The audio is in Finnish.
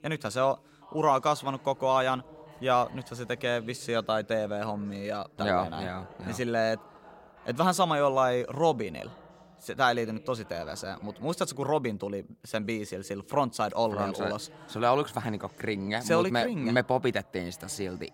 Ja nythän se on, uraa kasvanut koko ajan, ja nyt se tekee vissi jotain TV-hommia ja Joo, Ja, ja että et vähän sama jollain Robinil se, tämä ei liity nyt tosi tv mutta muistatko, kun Robin tuli sen biisil Frontside All front on. ulos? Se oli oliko vähän niin kuin kringe, se Mut oli me, kringe. me, popitettiin sitä silti